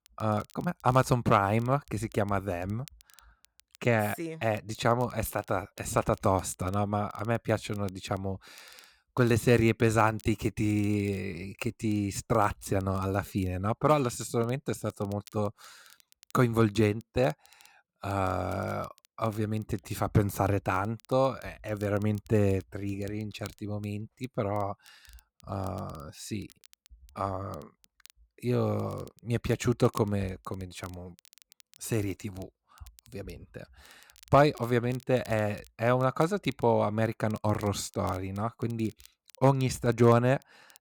uh, Amazon Prime che si chiama Them che sì. è, è, diciamo, è stata è stata tosta. No? Ma a me piacciono, diciamo, quelle serie pesanti che ti, che ti straziano alla fine, no? Però allo stesso momento è stato molto coinvolgente. Uh, Ovviamente ti fa pensare tanto, è, è veramente trigger in certi momenti, però uh, sì. Uh, io, mi è piaciuto come, come diciamo, serie tv, ovviamente. Poi, ovviamente, è, è una cosa tipo American Horror Story: no? Quindi ogni stagione